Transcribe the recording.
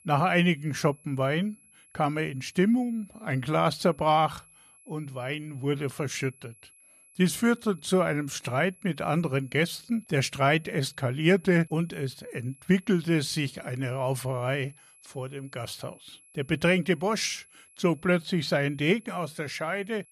Nach einigen Schoppen Wein kam er in Stimmung, ein Glas zerbrach, und Wein wurde verschüttet. Dies führte zu einem Streit mit anderen Gästen, der Streit eskalierte, und es entwickelte sich eine Rauferei vor dem Gasthaus. Der bedrängte Bosch zog plötzlich seinen Degen aus der Scheide